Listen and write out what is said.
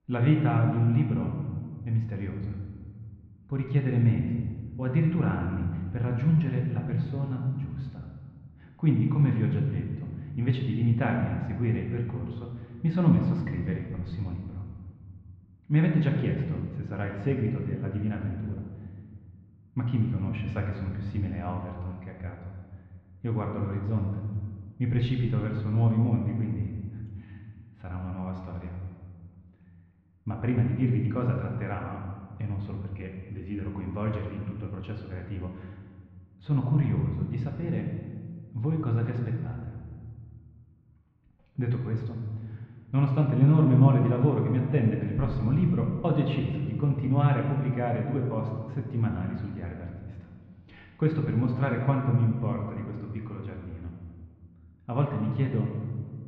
La vita di un libro è misteriosa può richiedere mesi o addirittura anni per raggiungere la persona giusta quindi come vi ho già detto invece di limitarmi a seguire il percorso mi sono messo a scrivere il prossimo libro mi avete già chiesto se sarà il seguito della divina avventura ma chi mi conosce sa che sono più simile a Overton che a Cato io guardo l'orizzonte mi precipito verso nuovi mondi quindi sarà una nuova storia ma prima di dirvi di cosa tratterà, e non solo perché desidero coinvolgervi in tutto il processo creativo, sono curioso di sapere voi cosa vi aspettate. Detto questo, nonostante l'enorme mole di lavoro che mi attende per il prossimo libro, ho deciso di continuare a pubblicare due post settimanali sul diario d'artista. Questo per mostrare quanto mi importa di questo piccolo giardino. A volte mi chiedo